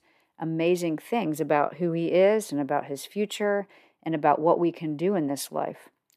amazing things about who he is and about his future and about what we can do in this life.